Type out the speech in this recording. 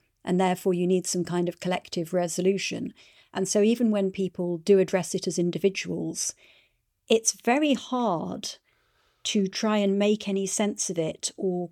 and therefore you need some kind of collective resolution. And so even when people do address it as individuals, it's very hard to try and make any sense of it or